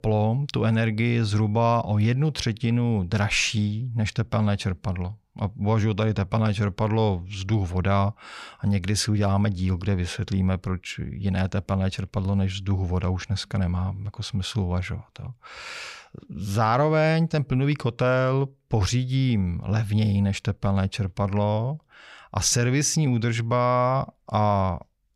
tu energii zhruba o jednu třetinu dražší než tepelné čerpadlo. A považuji tady tepelné čerpadlo vzduch voda a někdy si uděláme díl, kde vysvětlíme, proč jiné tepelné čerpadlo než vzduch voda už dneska nemá jako smysl uvažovat. Zároveň ten plynový kotel pořídím levněji než tepelné čerpadlo a servisní údržba a